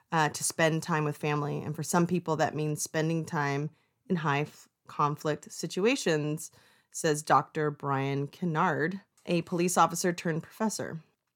uh, to spend time with family. And for some people, that means spending time in high. F- conflict situations says dr brian kennard a police officer turned professor